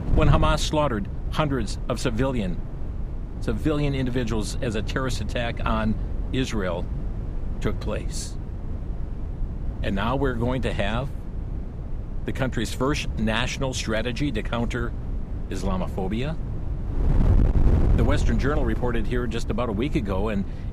when Hamas slaughtered hundreds of civilian civilian individuals as a terrorist attack on Israel took place. And now we're going to have the country's first national strategy to counter Islamophobia? The Western Journal reported here just about a week ago, and,